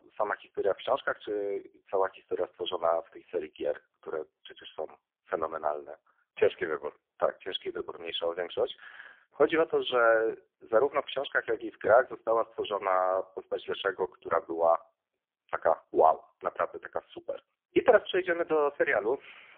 sama historia w książkach, czy cała historia stworzona w tej serii gier, które przecież są fenomenalne. Ciężki wybór. Tak, ciężki wybór, mniejsza o większość. Chodzi o to, że zarówno w książkach, jak i w grach została stworzona postać Leszego, która była taka, wow, naprawdę taka super. I teraz przejdziemy do serialu